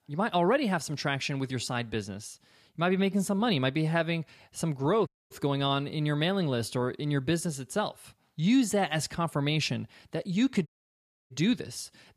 You might already have some traction with your side business. You might be making some money. you might be having some growth going on in your mailing list or in your business itself. Use that as confirmation that you could do this,